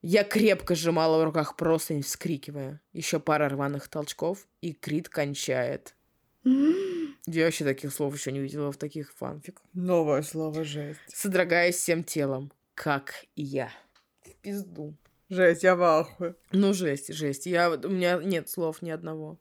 Я крепко сжимала в руках, просто не вскрикивая. Еще пара рваных толчков, и Крит кончает. Я вообще таких слов еще не видела в таких фанфик. Новое слово жесть. Содрогаясь всем телом, как и я. пизду. Жесть, я вахую. Ну, жесть, жесть. Я, у меня нет слов ни одного.